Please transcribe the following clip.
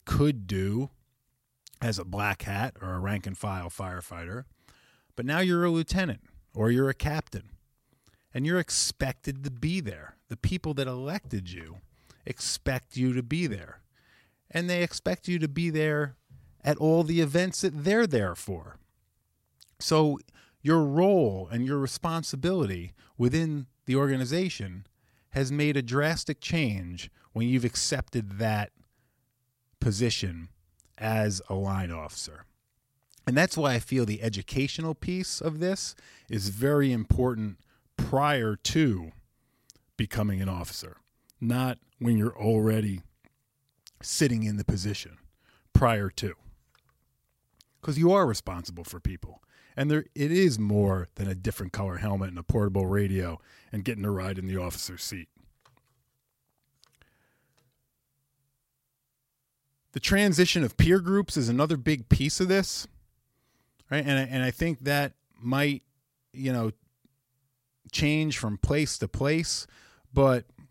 could do as a black hat or a rank and file firefighter. But now you're a lieutenant or you're a captain, and you're expected to be there. The people that elected you expect you to be there, and they expect you to be there at all the events that they're there for. So, your role and your responsibility within the organization has made a drastic change when you've accepted that position as a line officer. And that's why I feel the educational piece of this is very important prior to becoming an officer, not when you're already sitting in the position prior to. Because you are responsible for people. And there it is more than a different color helmet and a portable radio and getting to ride in the officer's seat. The transition of peer groups is another big piece of this, right? And I, and I think that might, you know, change from place to place. but